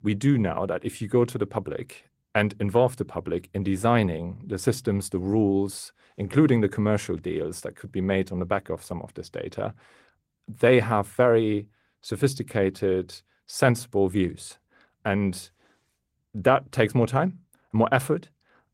we do know that if you go to the public and involve the public in designing the systems, the rules, including the commercial deals that could be made on the back of some of this data, they have very sophisticated sensible views and that takes more time, more effort.